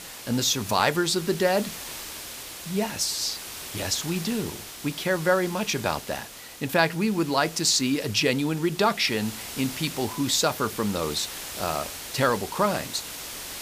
and the survivors of the dead yes Yes, we do. We care very much about that. In fact, we would like to see a genuine reduction in people who suffer from those uh, terrible crimes.